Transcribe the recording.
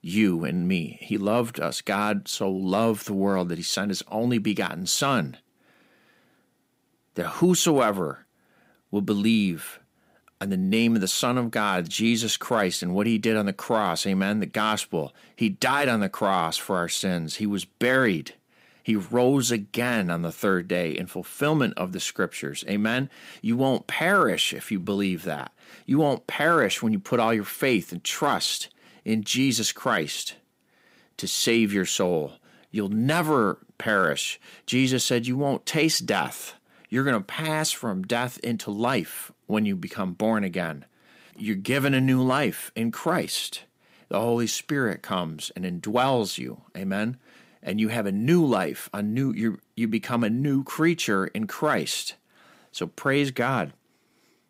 you and me he loved us god so loved the world that he sent his only begotten son that whosoever will believe in the name of the son of god jesus christ and what he did on the cross amen the gospel he died on the cross for our sins he was buried he rose again on the third day in fulfillment of the scriptures amen you won't perish if you believe that you won't perish when you put all your faith and trust in jesus christ to save your soul you'll never perish jesus said you won't taste death you're going to pass from death into life when you become born again you're given a new life in christ the holy spirit comes and indwells you amen and you have a new life a new you, you become a new creature in christ so praise god